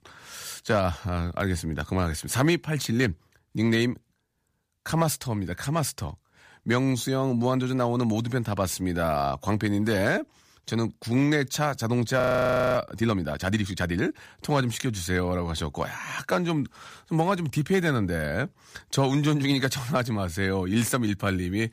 자, 아, 알겠습니다. 그만하겠습니다. 3287님, 닉네임, 카마스터입니다. 카마스터. 명수 형, 무한도전 나오는 모든 편다 봤습니다. 광팬인데, 저는 국내 차 자동차 딜러입니다. 자딜이 자딜. 통화 좀 시켜주세요. 라고 하셨고. 약간 좀, 뭔가 좀디해야 되는데. 저 운전 중이니까 전화하지 마세요. 1318님이 아,